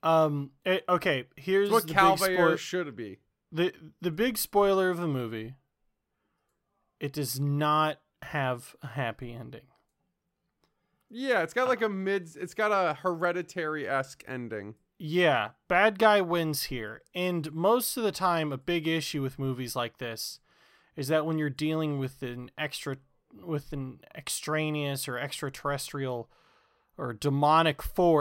Um. It, okay. Here's it's what the Calvary spoiler, should be the the big spoiler of the movie. It does not have a happy ending. Yeah, it's got like a mids It's got a hereditary esque ending. Yeah, bad guy wins here. And most of the time, a big issue with movies like this is that when you're dealing with an extra, with an extraneous or extraterrestrial or demonic